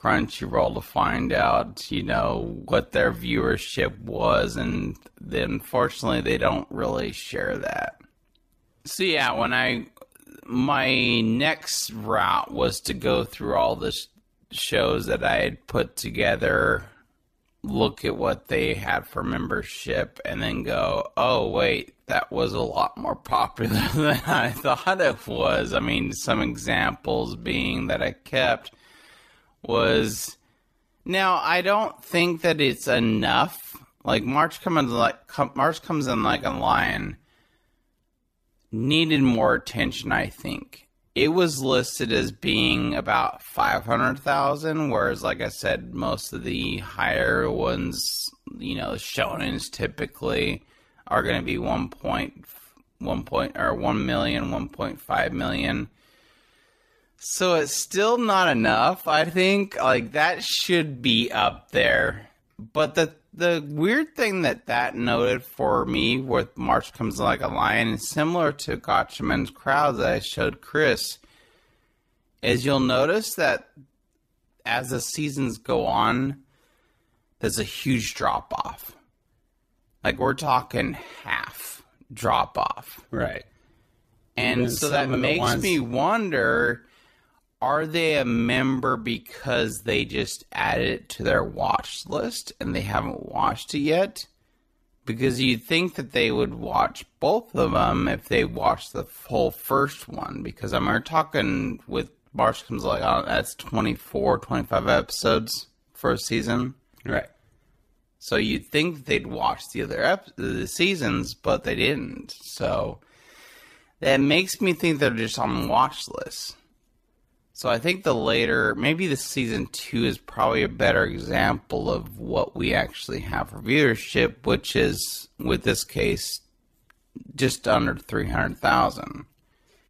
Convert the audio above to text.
to find out you know what their viewership was, and then unfortunately, they don't really share that. So yeah, when I my next route was to go through all the sh- shows that I had put together look at what they had for membership and then go oh wait that was a lot more popular than i thought it was i mean some examples being that i kept was now i don't think that it's enough like march comes in like march comes in like a lion needed more attention i think it was listed as being about 500,000 whereas like i said most of the higher ones you know Shonen's typically are going to be 1.1 1. 1 or 1 million 1. 1.5 million so it's still not enough i think like that should be up there but the, the weird thing that that noted for me with March comes in like a lion is similar to Crowd gotcha crowds that I showed Chris is you'll notice that as the seasons go on there's a huge drop off. Like we're talking half drop off, right? And Even so that makes me wonder are they a member because they just added it to their watch list and they haven't watched it yet? Because you'd think that they would watch both of them if they watched the full first one because I'm talking with March comes like that's 24 25 episodes for a season. Right. So you'd think they'd watch the other episodes, the seasons, but they didn't. So that makes me think they're just on watch list. So I think the later, maybe the season two is probably a better example of what we actually have for viewership, which is with this case, just under three hundred thousand.